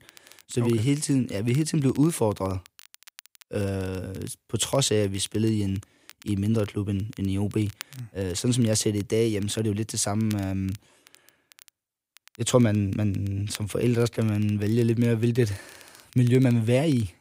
Så okay. vi hele tiden, ja, vi hele tiden blev udfordret øh, på trods af at vi spillede i en i mindre klub end, end i OB. Mm. Øh, sådan som jeg ser det i dag, jamen, så er det jo lidt det samme. Øh, jeg tror, man, man som forældre skal man vælge lidt mere hvilket miljø, man vil være i